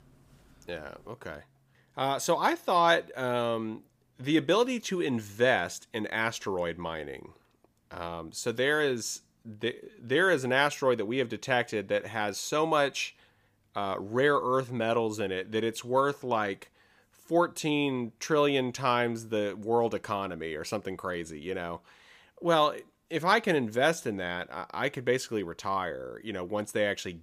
yeah okay uh, so i thought um the ability to invest in asteroid mining um, so there is, the, there is an asteroid that we have detected that has so much uh, rare earth metals in it that it's worth like 14 trillion times the world economy or something crazy you know well if i can invest in that i, I could basically retire you know once they actually